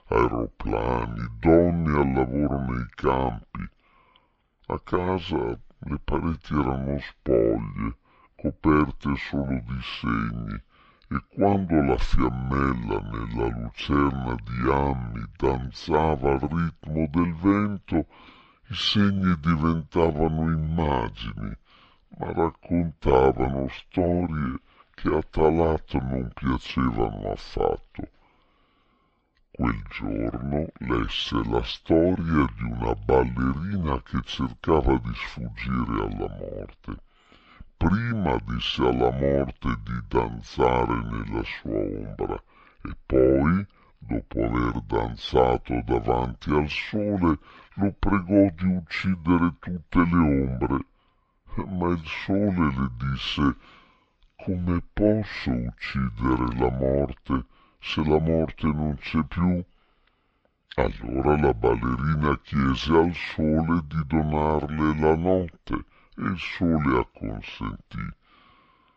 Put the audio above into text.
aeroplani, donne al lavoro nei campi. A casa le pareti erano spoglie, coperte solo di segni, e quando la fiammella nella lucerna di Ammi danzava al ritmo del vento, i segni diventavano immagini, ma raccontavano storie che a Talat non piacevano affatto. Quel giorno lesse la storia di una ballerina che cercava di sfuggire alla morte. Prima disse alla morte di danzare nella sua ombra e poi, dopo aver danzato davanti al sole, lo pregò di uccidere tutte le ombre. Ma il sole le disse: Come posso uccidere la morte se la morte non c'è più? Allora la ballerina chiese al sole di donarle la notte e il sole acconsentì.